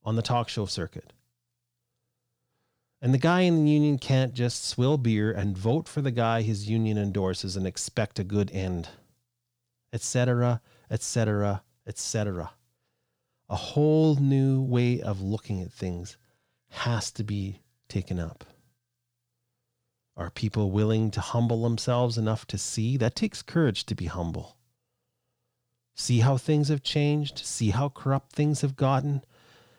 on the talk show circuit. And the guy in the union can't just swill beer and vote for the guy his union endorses and expect a good end. Etc., cetera, etc. Cetera. Etc., a whole new way of looking at things has to be taken up. Are people willing to humble themselves enough to see? That takes courage to be humble. See how things have changed, see how corrupt things have gotten,